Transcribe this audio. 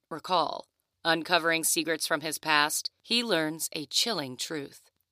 recall. Uncovering secrets from his past, he learns a chilling truth.